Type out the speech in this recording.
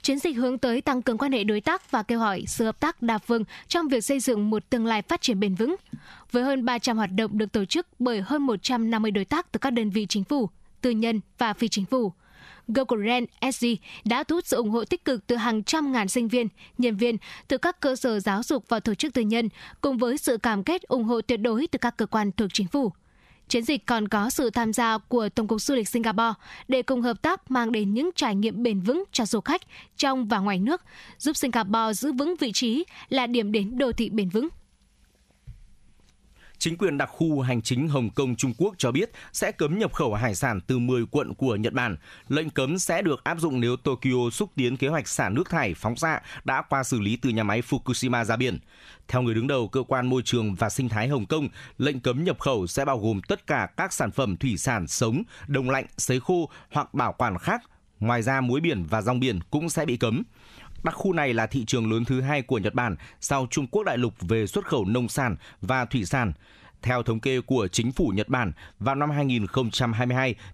Chiến dịch hướng tới tăng cường quan hệ đối tác và kêu gọi sự hợp tác đa phương trong việc xây dựng một tương lai phát triển bền vững. Với hơn 300 hoạt động được tổ chức bởi hơn 150 đối tác từ các đơn vị chính phủ, tư nhân và phi chính phủ, GoGoRent SG đã thu hút sự ủng hộ tích cực từ hàng trăm ngàn sinh viên, nhân viên từ các cơ sở giáo dục và tổ chức tư nhân, cùng với sự cam kết ủng hộ tuyệt đối từ các cơ quan thuộc chính phủ. Chiến dịch còn có sự tham gia của Tổng cục Du lịch Singapore để cùng hợp tác mang đến những trải nghiệm bền vững cho du khách trong và ngoài nước, giúp Singapore giữ vững vị trí là điểm đến đô thị bền vững. Chính quyền đặc khu hành chính Hồng Kông Trung Quốc cho biết sẽ cấm nhập khẩu hải sản từ 10 quận của Nhật Bản. Lệnh cấm sẽ được áp dụng nếu Tokyo xúc tiến kế hoạch xả nước thải phóng xạ đã qua xử lý từ nhà máy Fukushima ra biển. Theo người đứng đầu cơ quan môi trường và sinh thái Hồng Kông, lệnh cấm nhập khẩu sẽ bao gồm tất cả các sản phẩm thủy sản sống, đông lạnh, sấy khô hoặc bảo quản khác, ngoài ra muối biển và rong biển cũng sẽ bị cấm. Đặc khu này là thị trường lớn thứ hai của Nhật Bản sau Trung Quốc đại lục về xuất khẩu nông sản và thủy sản. Theo thống kê của chính phủ Nhật Bản, vào năm 2022,